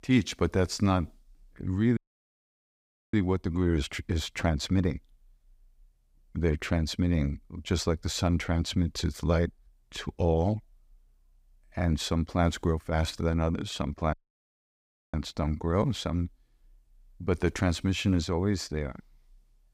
teach, but that's not really what the guru is, tr- is transmitting. They're transmitting just like the sun transmits its light to all. And some plants grow faster than others. Some plants don't grow. Some, but the transmission is always there.